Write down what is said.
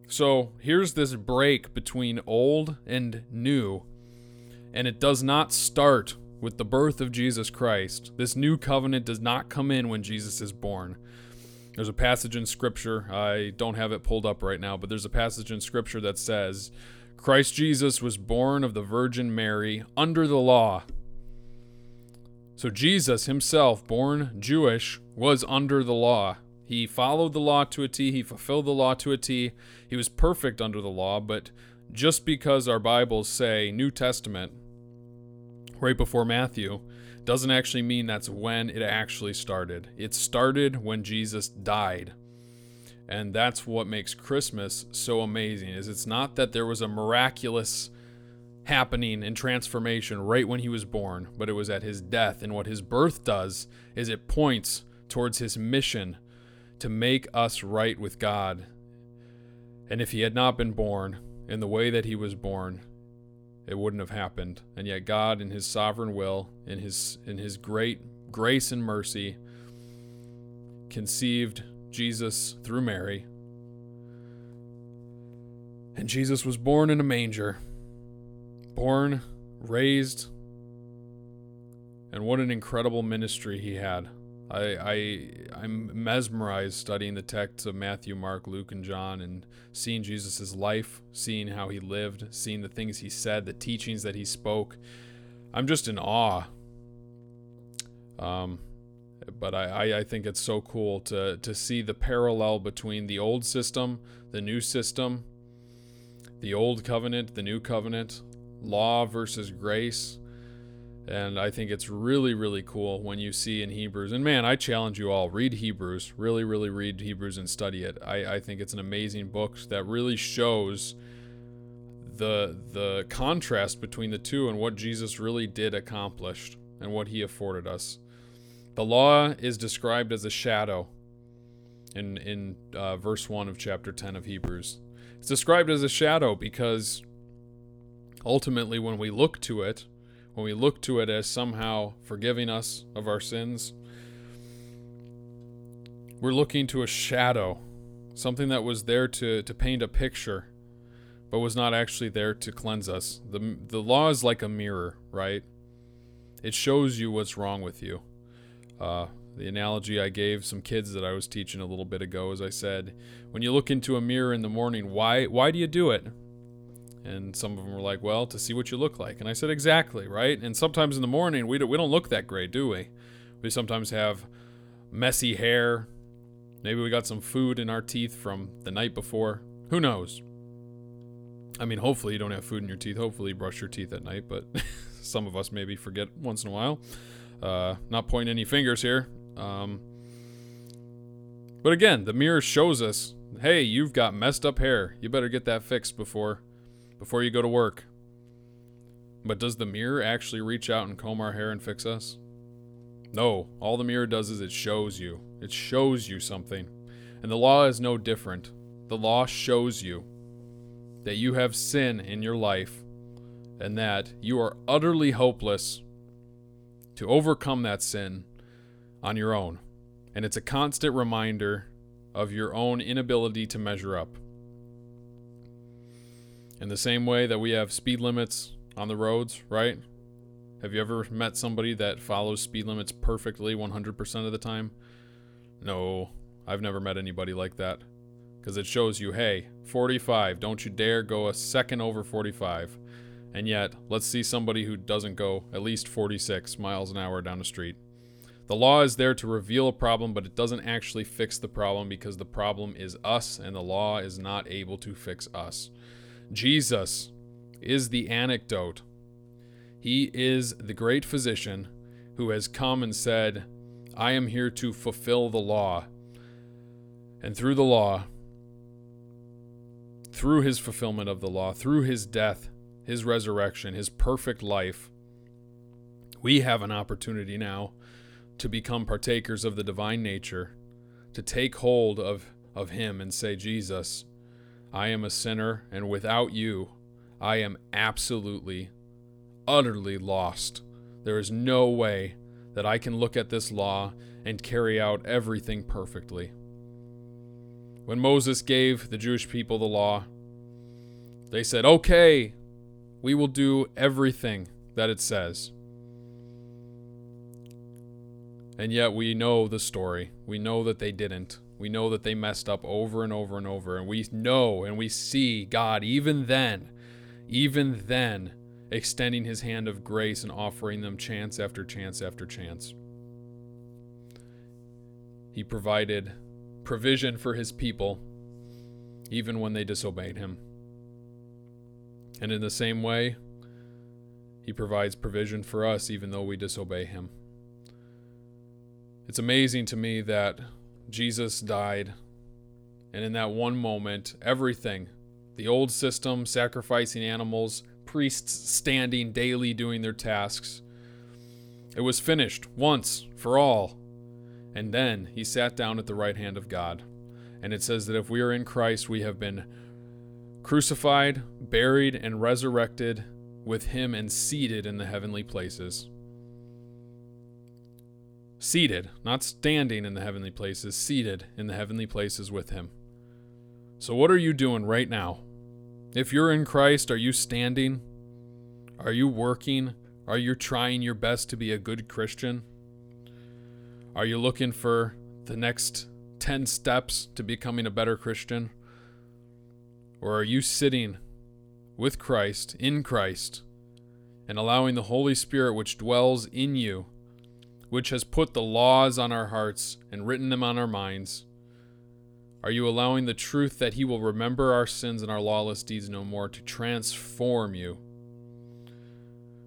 So here's this break between old and new, and it does not start. With the birth of Jesus Christ, this new covenant does not come in when Jesus is born. There's a passage in Scripture, I don't have it pulled up right now, but there's a passage in Scripture that says, Christ Jesus was born of the Virgin Mary under the law. So Jesus himself, born Jewish, was under the law. He followed the law to a T, he fulfilled the law to a T, he was perfect under the law, but just because our Bibles say, New Testament, right before Matthew doesn't actually mean that's when it actually started it started when Jesus died and that's what makes christmas so amazing is it's not that there was a miraculous happening and transformation right when he was born but it was at his death and what his birth does is it points towards his mission to make us right with god and if he had not been born in the way that he was born it wouldn't have happened and yet god in his sovereign will in his in his great grace and mercy conceived jesus through mary and jesus was born in a manger born raised and what an incredible ministry he had I, I, I'm mesmerized studying the texts of Matthew, Mark, Luke, and John, and seeing Jesus's life, seeing how he lived, seeing the things he said, the teachings that he spoke. I'm just in awe. Um, but I, I think it's so cool to, to see the parallel between the old system, the new system, the Old covenant, the New covenant, law versus grace, and I think it's really, really cool when you see in Hebrews. And man, I challenge you all, read Hebrews. Really, really read Hebrews and study it. I, I think it's an amazing book that really shows the the contrast between the two and what Jesus really did accomplish and what he afforded us. The law is described as a shadow in, in uh, verse 1 of chapter 10 of Hebrews. It's described as a shadow because ultimately, when we look to it, when we look to it as somehow forgiving us of our sins, we're looking to a shadow, something that was there to, to paint a picture, but was not actually there to cleanse us. The, the law is like a mirror, right? It shows you what's wrong with you. Uh, the analogy I gave some kids that I was teaching a little bit ago, as I said, when you look into a mirror in the morning, why why do you do it? And some of them were like, well, to see what you look like. And I said, exactly, right? And sometimes in the morning, we, do, we don't look that great, do we? We sometimes have messy hair. Maybe we got some food in our teeth from the night before. Who knows? I mean, hopefully you don't have food in your teeth. Hopefully you brush your teeth at night, but some of us maybe forget once in a while. Uh, not pointing any fingers here. Um, but again, the mirror shows us hey, you've got messed up hair. You better get that fixed before. Before you go to work. But does the mirror actually reach out and comb our hair and fix us? No. All the mirror does is it shows you. It shows you something. And the law is no different. The law shows you that you have sin in your life and that you are utterly hopeless to overcome that sin on your own. And it's a constant reminder of your own inability to measure up. In the same way that we have speed limits on the roads, right? Have you ever met somebody that follows speed limits perfectly 100% of the time? No, I've never met anybody like that. Because it shows you, hey, 45, don't you dare go a second over 45. And yet, let's see somebody who doesn't go at least 46 miles an hour down the street. The law is there to reveal a problem, but it doesn't actually fix the problem because the problem is us and the law is not able to fix us. Jesus is the anecdote. He is the great physician who has come and said, I am here to fulfill the law. And through the law, through his fulfillment of the law, through his death, his resurrection, his perfect life, we have an opportunity now to become partakers of the divine nature, to take hold of, of him and say, Jesus. I am a sinner, and without you, I am absolutely, utterly lost. There is no way that I can look at this law and carry out everything perfectly. When Moses gave the Jewish people the law, they said, Okay, we will do everything that it says. And yet, we know the story, we know that they didn't. We know that they messed up over and over and over. And we know and we see God, even then, even then, extending his hand of grace and offering them chance after chance after chance. He provided provision for his people even when they disobeyed him. And in the same way, he provides provision for us even though we disobey him. It's amazing to me that. Jesus died and in that one moment everything the old system sacrificing animals priests standing daily doing their tasks it was finished once for all and then he sat down at the right hand of god and it says that if we are in christ we have been crucified buried and resurrected with him and seated in the heavenly places Seated, not standing in the heavenly places, seated in the heavenly places with Him. So, what are you doing right now? If you're in Christ, are you standing? Are you working? Are you trying your best to be a good Christian? Are you looking for the next 10 steps to becoming a better Christian? Or are you sitting with Christ, in Christ, and allowing the Holy Spirit, which dwells in you, which has put the laws on our hearts and written them on our minds are you allowing the truth that he will remember our sins and our lawless deeds no more to transform you